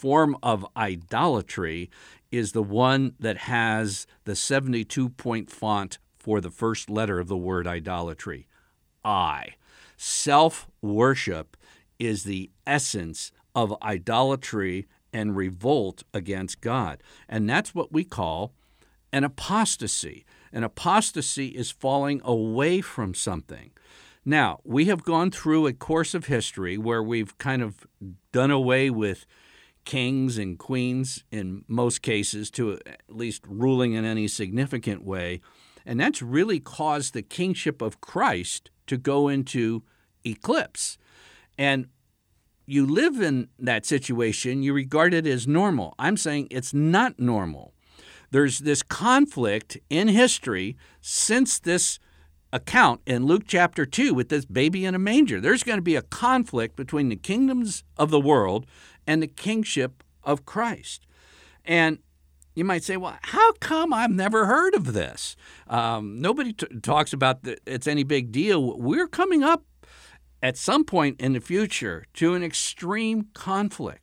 of idolatry is the one that has the seventy-two-point font for the first letter of the word idolatry I self-worship is the essence of idolatry and revolt against God and that's what we call an apostasy. An apostasy is falling away from something. Now, we have gone through a course of history where we've kind of done away with kings and queens in most cases to at least ruling in any significant way and that's really caused the kingship of Christ to go into eclipse. And you live in that situation, you regard it as normal. I'm saying it's not normal. There's this conflict in history since this account in Luke chapter 2 with this baby in a manger. There's going to be a conflict between the kingdoms of the world and the kingship of Christ. And you might say, well, how come I've never heard of this? Um, nobody t- talks about the, it's any big deal. We're coming up at some point in the future to an extreme